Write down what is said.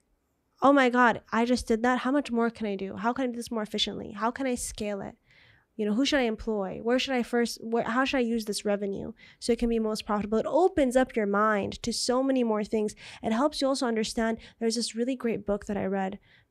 oh my god i just did that how much more can i do how can i do this more efficiently how can i scale it you know who should i employ where should i first where, how should i use this revenue so it can be most profitable it opens up your mind to so many more things it helps you also understand there's this really great book that i read